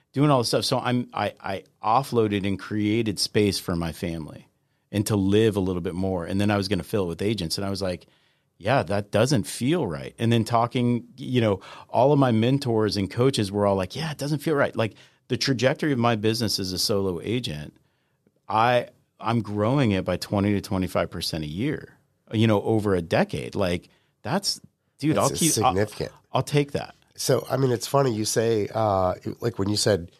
doing all this stuff? So I'm I, I offloaded and created space for my family and to live a little bit more, and then I was going to fill it with agents. And I was like, "Yeah, that doesn't feel right." And then talking, you know, all of my mentors and coaches were all like, "Yeah, it doesn't feel right." Like the trajectory of my business as a solo agent, I I'm growing it by twenty to twenty five percent a year. You know, over a decade, like that's dude. That's I'll keep significant. I'll, I'll take that. So I mean, it's funny you say uh, like when you said,